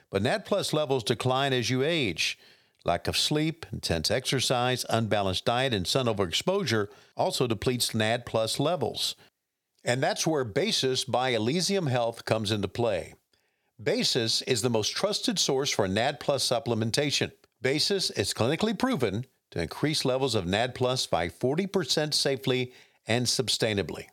But NAD plus levels decline as you age. Lack of sleep, intense exercise, unbalanced diet, and sun overexposure also depletes NAD plus levels and that's where basis by elysium health comes into play. basis is the most trusted source for nad plus supplementation. basis is clinically proven to increase levels of nad plus by 40% safely and sustainably.